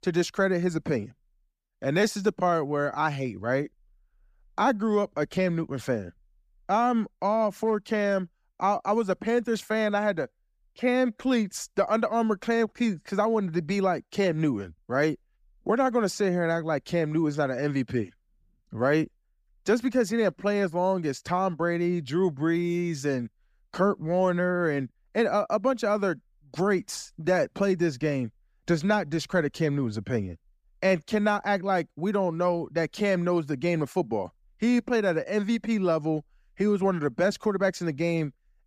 to discredit his opinion and this is the part where i hate right i grew up a cam newton fan i'm all for cam i, I was a panthers fan i had the cam cleats the under armor cam cleats because i wanted to be like cam newton right we're not going to sit here and act like cam newton's not an mvp right just because he didn't play as long as tom brady drew brees and kurt warner and, and a, a bunch of other greats that played this game does not discredit cam newton's opinion and cannot act like we don't know that Cam knows the game of football. He played at an MVP level. He was one of the best quarterbacks in the game